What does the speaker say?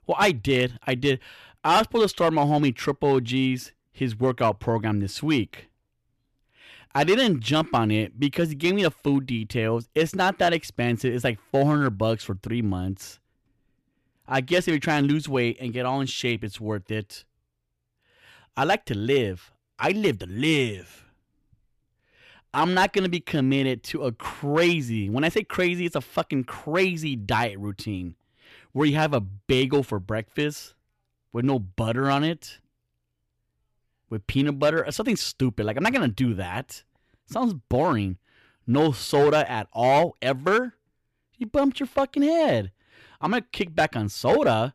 Well I did. I did. I was supposed to start my homie Triple G's his workout program this week. I didn't jump on it because it gave me the food details. It's not that expensive. It's like four hundred bucks for three months. I guess if you're trying to lose weight and get all in shape, it's worth it. I like to live. I live to live. I'm not gonna be committed to a crazy. When I say crazy, it's a fucking crazy diet routine where you have a bagel for breakfast with no butter on it. With peanut butter or something stupid, like I'm not gonna do that. Sounds boring. No soda at all, ever. You bumped your fucking head. I'm gonna kick back on soda,